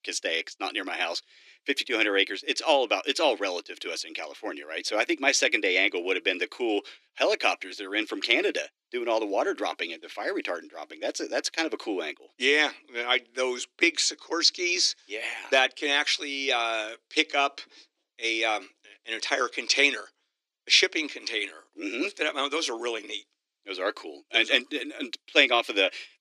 castaic it's not near my house Fifty two hundred acres. It's all about. It's all relative to us in California, right? So I think my second day angle would have been the cool helicopters that are in from Canada, doing all the water dropping and the fire retardant dropping. That's a, that's kind of a cool angle. Yeah, I mean, I, those big Sikorskis. Yeah, that can actually uh, pick up a um, an entire container, a shipping container. Mm-hmm. Those are really neat. Those are cool, and, exactly. and and playing off of the